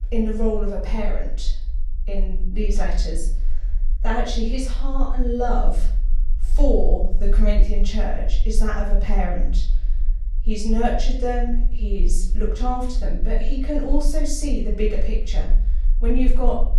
in the role of a parent in these letters that actually his heart and love for the corinthian church is that of a parent he's nurtured them he's looked after them but he can also see the bigger picture when you've got